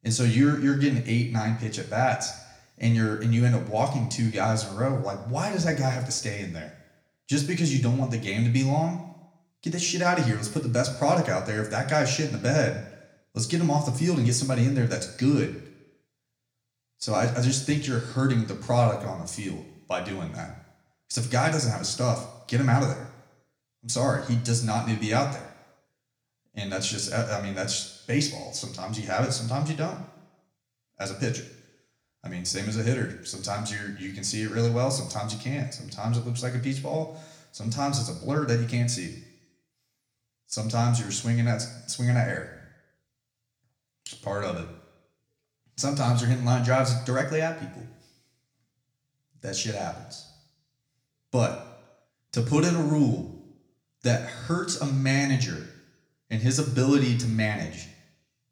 And so you're you're getting eight, nine-pitch at bats. And, you're, and you end up walking two guys in a row. Like, why does that guy have to stay in there? Just because you don't want the game to be long? Get this shit out of here. Let's put the best product out there. If that guy's shit in the bed, let's get him off the field and get somebody in there that's good. So I, I just think you're hurting the product on the field by doing that. Because if a guy doesn't have his stuff, get him out of there. I'm sorry. He does not need to be out there. And that's just, I mean, that's baseball. Sometimes you have it, sometimes you don't as a pitcher. I mean, same as a hitter. Sometimes you you can see it really well. Sometimes you can't. Sometimes it looks like a peach ball. Sometimes it's a blur that you can't see. Sometimes you're swinging at swinging at air. It's part of it. Sometimes you're hitting line drives directly at people. That shit happens. But to put in a rule that hurts a manager and his ability to manage